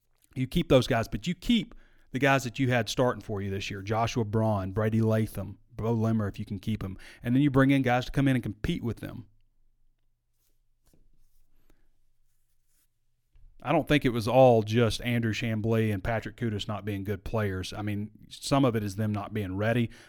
You keep those guys, but you keep the guys that you had starting for you this year Joshua Braun, Brady Latham, Bo Limmer, if you can keep him. And then you bring in guys to come in and compete with them. I don't think it was all just Andrew Chambly and Patrick Kudus not being good players. I mean, some of it is them not being ready,